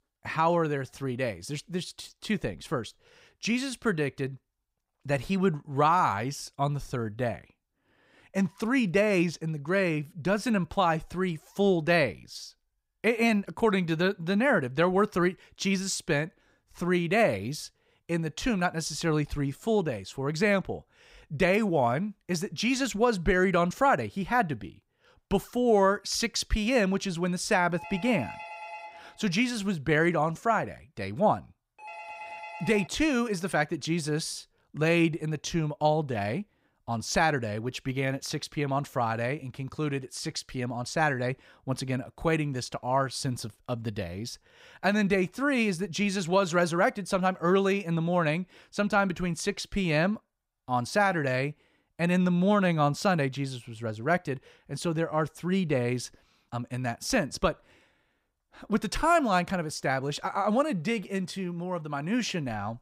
how are there three days? There's there's t- two things. First, Jesus predicted that he would rise on the third day. And three days in the grave doesn't imply three full days. And according to the, the narrative, there were three. Jesus spent three days in the tomb, not necessarily three full days. For example, day one is that Jesus was buried on Friday. He had to be. Before 6 p.m., which is when the Sabbath began. So Jesus was buried on Friday, day one. Day two is the fact that Jesus laid in the tomb all day on Saturday, which began at 6 p.m. on Friday and concluded at 6 p.m. on Saturday, once again equating this to our sense of, of the days. And then day three is that Jesus was resurrected sometime early in the morning, sometime between 6 p.m. on Saturday. And in the morning on Sunday, Jesus was resurrected and so there are three days um, in that sense. But with the timeline kind of established, I, I want to dig into more of the minutiae now